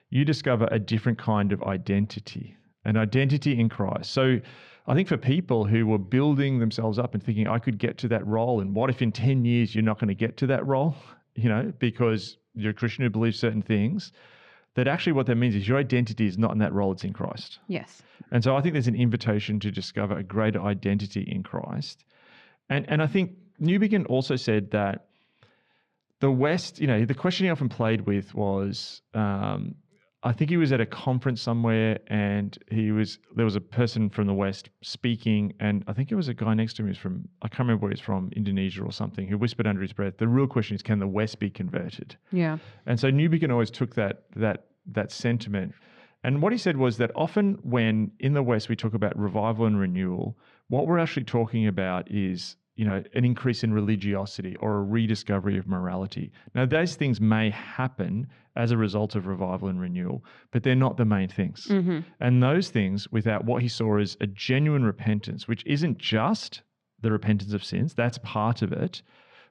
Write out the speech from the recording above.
you discover a different kind of identity, an identity in christ. so i think for people who were building themselves up and thinking, i could get to that role and what if in 10 years you're not going to get to that role? you know because you're a christian who believes certain things that actually what that means is your identity is not in that role it's in christ yes and so i think there's an invitation to discover a greater identity in christ and and i think newbegin also said that the west you know the question he often played with was um, I think he was at a conference somewhere and he was there was a person from the West speaking and I think it was a guy next to him who's from I can't remember where he's from, Indonesia or something, who whispered under his breath, the real question is, can the West be converted? Yeah. And so Newbegin always took that that that sentiment. And what he said was that often when in the West we talk about revival and renewal, what we're actually talking about is you know, an increase in religiosity or a rediscovery of morality. Now, those things may happen as a result of revival and renewal, but they're not the main things. Mm-hmm. And those things, without what he saw as a genuine repentance, which isn't just the repentance of sins, that's part of it.